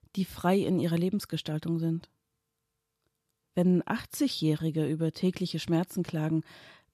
die frei in ihrer Lebensgestaltung sind. Wenn 80-Jährige über tägliche Schmerzen klagen,